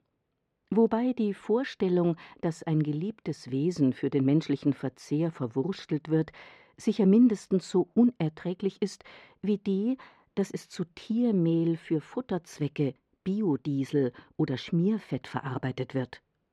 Wobei die Vorstellung, dass ein geliebtes Wesen für den menschlichen Verzehr verwurstelt wird, sicher mindestens so unerträglich ist wie die, dass es zu Tiermehl für Futterzwecke, Biodiesel oder Schmierfett verarbeitet wird.